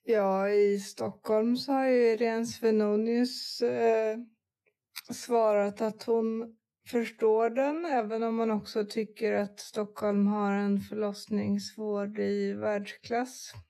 Ja, I Stockholm så har Rens Svenonius eh, svarat att hon förstår den även om man också tycker att Stockholm har en förlossningsvård i världsklass.